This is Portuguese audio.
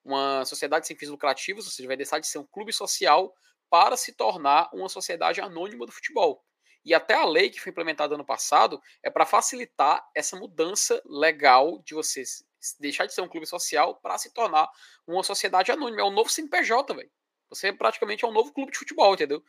uma sociedade sem fins lucrativos, ou seja, vai deixar de ser um clube social para se tornar uma sociedade anônima do futebol. E até a lei que foi implementada ano passado é para facilitar essa mudança legal de vocês deixar de ser um clube social para se tornar uma sociedade anônima. É um novo CNPJ também. Você praticamente é um novo clube de futebol, entendeu?